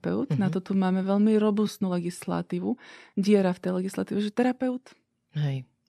Mm-hmm. Na to tu máme veľmi robustnú legislatívu. Diera v tej legislatíve, že terapeut. Hej.